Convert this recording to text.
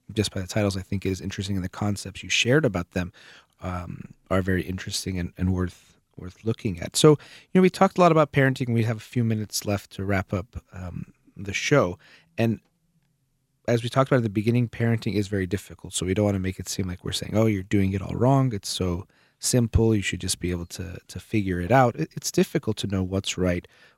just by the titles, I think it is interesting in the concepts you shared about them. Um, are very interesting and, and worth worth looking at. So, you know, we talked a lot about parenting. We have a few minutes left to wrap up um, the show. And as we talked about at the beginning, parenting is very difficult. So we don't want to make it seem like we're saying, oh, you're doing it all wrong. It's so simple. You should just be able to to figure it out. It's difficult to know what's right,